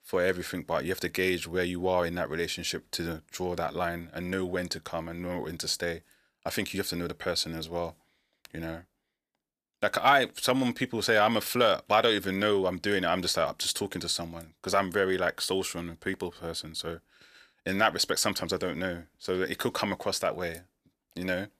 for everything, but you have to gauge where you are in that relationship to draw that line and know when to come and know when to stay. I think you have to know the person as well, you know? Like, I, some people say I'm a flirt, but I don't even know I'm doing it. I'm just like, I'm just talking to someone because I'm very like social and people person. So, in that respect, sometimes I don't know. So, it could come across that way, you know?